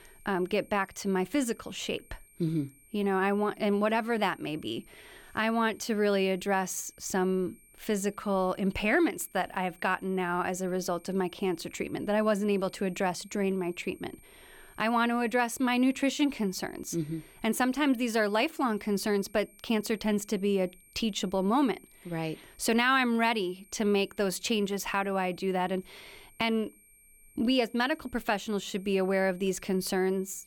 get back to my physical shape mm-hmm. you know i want and whatever that may be i want to really address some Physical impairments that I've gotten now as a result of my cancer treatment that I wasn't able to address during my treatment. I want to address my nutrition concerns mm-hmm. and sometimes these are lifelong concerns, but cancer tends to be a teachable moment right So now I'm ready to make those changes. How do I do that and and we as medical professionals should be aware of these concerns,